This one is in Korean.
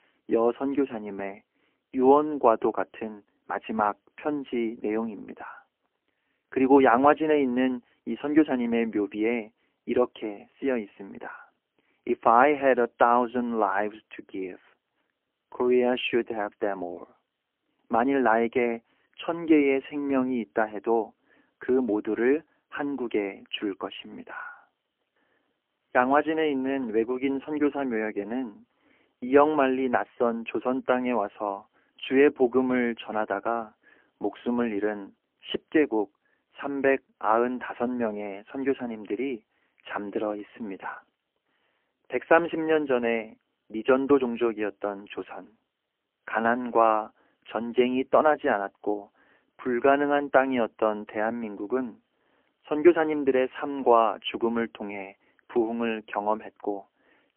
여 선교사님의 유언과도 같은 마지막 편지 내용입니다. 그리고 양화진에 있는 이 선교사님의 묘비에 이렇게 쓰여 있습니다. If I had a thousand lives to give, Korea should have them all. 만일 나에게 천 개의 생명이 있다 해도 그 모두를 한국에 줄 것입니다. 양화진에 있는 외국인 선교사 묘역에는 이영말리 낯선 조선 땅에 와서 주의 복음을 전하다가 목숨을 잃은 10개국 395명의 선교사님들이 잠들어 있습니다. 130년 전에 미전도 종족이었던 조선, 가난과 전쟁이 떠나지 않았고 불가능한 땅이었던 대한민국은 선교사님들의 삶과 죽음을 통해 부흥을 경험했고,